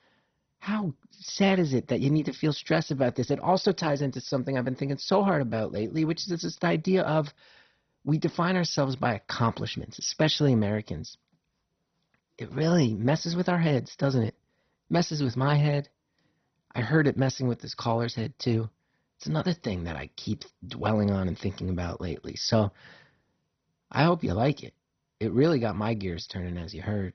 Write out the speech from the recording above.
how sad is it that you need to feel stressed about this? It also ties into something I've been thinking so hard about lately, which is this, this idea of we define ourselves by accomplishments, especially Americans. It really messes with our heads, doesn't it? it? Messes with my head. I heard it messing with this caller's head too. It's another thing that I keep dwelling on and thinking about lately. So I hope you like it. It really got my gears turning, as you heard.